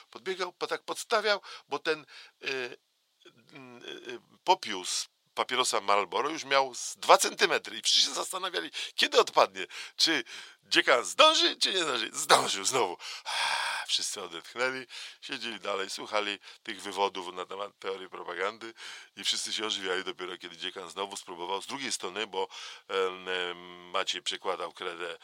podbiegał, tak podstawiał, bo ten y, y, y, popiół papierosa Marlboro już miał 2 centymetry. I wszyscy się zastanawiali, kiedy odpadnie. Czy... Dziekan zdąży czy nie zdążył? Zdążył, znowu. Wszyscy odetchnęli, siedzieli dalej, słuchali tych wywodów na temat teorii propagandy i wszyscy się ożywiali. Dopiero kiedy dziekan znowu spróbował. Z drugiej strony, bo e, Maciej przekładał kredę